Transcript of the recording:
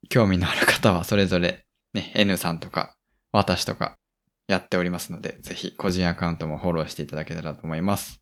興味のある方はそれぞれ、ね、N さんとか私とか、やっておりますので、ぜひ個人アカウントもフォローしていただけたらと思います